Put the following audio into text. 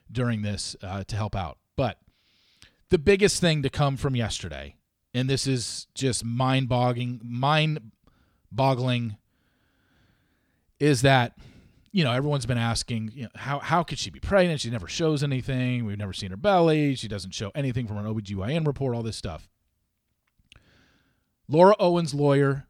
during this uh, to help out. But the biggest thing to come from yesterday, and this is just mind-boggling, mind-boggling, is that. You know, everyone's been asking you know, how how could she be pregnant? She never shows anything. We've never seen her belly. She doesn't show anything from an OBGYN report, all this stuff. Laura Owen's lawyer